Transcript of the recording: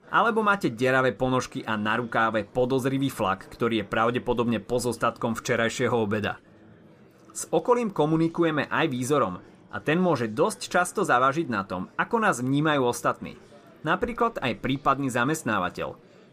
Alebo máte deravé ponožky a narukáve podozrivý flak, ktorý je pravdepodobne pozostatkom včerajšieho obeda? S okolím komunikujeme aj výzorom a ten môže dosť často zavažiť na tom, ako nás vnímajú ostatní. Napríklad aj prípadný zamestnávateľ.